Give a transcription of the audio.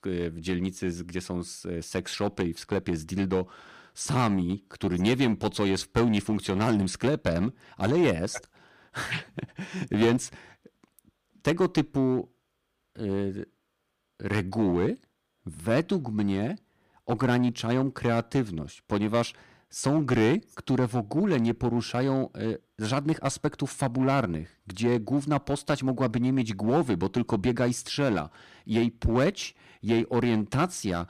dzielnicy, gdzie są seks shopy i w sklepie z Dildo Sami, który nie wiem po co jest w pełni funkcjonalnym sklepem, ale jest. Więc tego typu reguły według mnie. Ograniczają kreatywność, ponieważ są gry, które w ogóle nie poruszają żadnych aspektów fabularnych, gdzie główna postać mogłaby nie mieć głowy, bo tylko biega i strzela. Jej płeć, jej orientacja,